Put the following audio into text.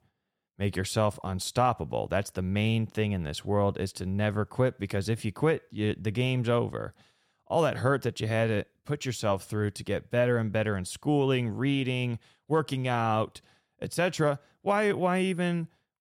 make yourself unstoppable that's the main thing in this world is to never quit because if you quit you, the game's over all that hurt that you had to put yourself through to get better and better in schooling reading working out etc why why even